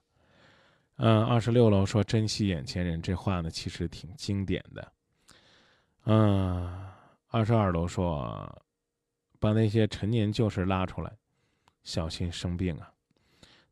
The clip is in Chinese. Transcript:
，二十六楼说：“珍惜眼前人。”这话呢，其实挺经典的。嗯，二十二楼说：“把那些陈年旧事拉出来，小心生病啊。”